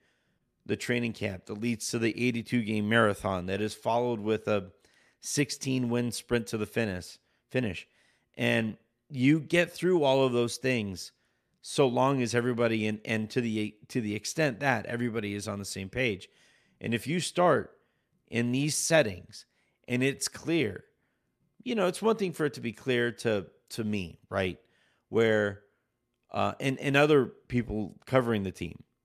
the training camp that leads to the eighty-two game marathon that is followed with a sixteen win sprint to the finish. Finish, and you get through all of those things. So long as everybody and, and to the to the extent that everybody is on the same page. And if you start in these settings and it's clear, you know, it's one thing for it to be clear to to me, right? Where uh and, and other people covering the team,